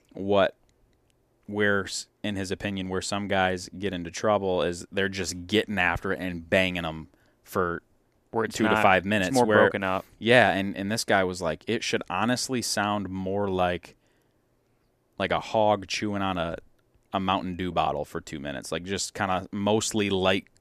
What where in his opinion, where some guys get into trouble is they're just getting after it and banging them for where it's two not, to five minutes. It's more where, broken up. Yeah, and and this guy was like, it should honestly sound more like like a hog chewing on a a Mountain Dew bottle for two minutes, like just kind of mostly light